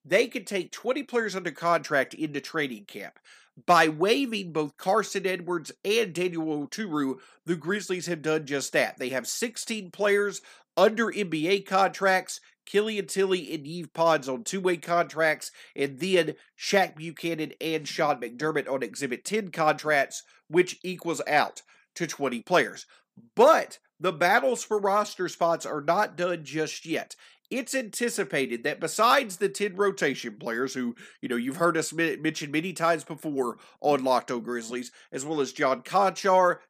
They can take 20 players under contract into training camp by waiving both Carson Edwards and Daniel Oturu, The Grizzlies have done just that. They have 16 players under NBA contracts, Killian Tilly and Yves Pods on two-way contracts, and then Shaq Buchanan and Sean McDermott on exhibit ten contracts, which equals out. To 20 players. But the battles for roster spots are not done just yet. It's anticipated that besides the 10 rotation players, who you know you've heard us mention many times before on Locto Grizzlies, as well as John Conchar,